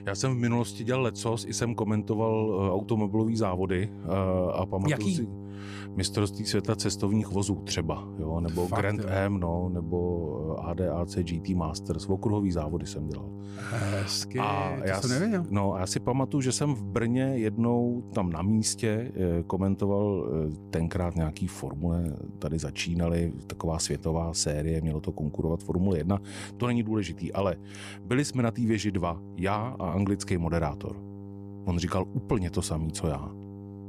Já jsem v minulosti dělal lecos i jsem komentoval automobilové závody a, a pamatuju Jaký? si... Mistrovství světa cestovních vozů třeba, jo? nebo Fakt, Grand je. M, no, nebo ADAC GT Masters, okruhový závody jsem dělal. Hezky, a to já, nevím. No a já si pamatuju, že jsem v Brně jednou tam na místě komentoval tenkrát nějaký formule, tady začínaly taková světová série, mělo to konkurovat, Formule 1, to není důležitý, ale byli jsme na té věži dva, já a anglický moderátor. On říkal úplně to samé, co já.